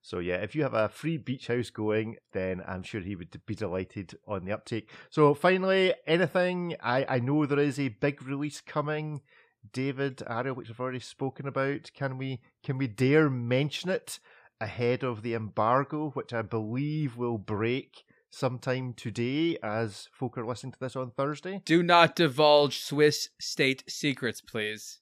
So yeah, if you have a free beach house going, then I'm sure he would be delighted on the uptake. So finally, anything I I know there is a big release coming, David, Ariel, which I've already spoken about. Can we can we dare mention it ahead of the embargo, which I believe will break? Sometime today, as folk are listening to this on Thursday. Do not divulge Swiss state secrets, please.